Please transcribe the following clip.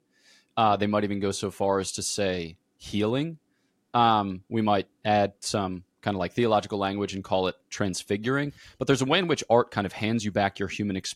they might even go so far as to say healing. Um, we might add some. Kind of like theological language and call it transfiguring. But there's a way in which art kind of hands you back your human